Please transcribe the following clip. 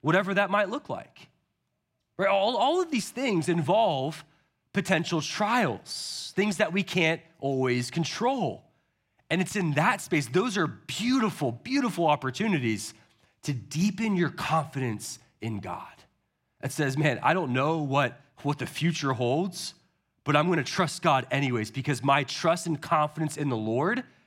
whatever that might look like? Right? All, all of these things involve. Potential trials, things that we can't always control. And it's in that space. Those are beautiful, beautiful opportunities to deepen your confidence in God. That says, Man, I don't know what, what the future holds, but I'm gonna trust God anyways because my trust and confidence in the Lord,